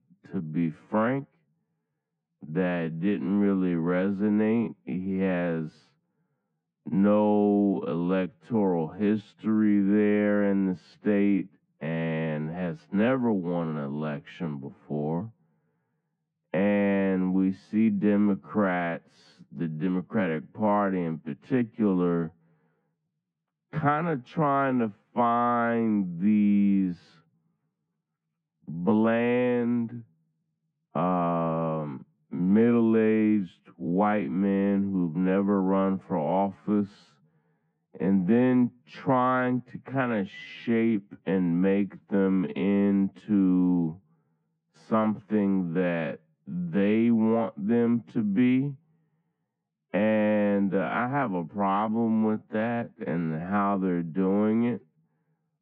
to be frank, that didn't really resonate. He has no electoral history there in the state and has never won an election before. And we see Democrats, the Democratic Party in particular, kind of trying to find these bland, um, middle aged white men who've never run for office and then trying to kind of shape and make them into something that they want them to be and i have a problem with that and how they're doing it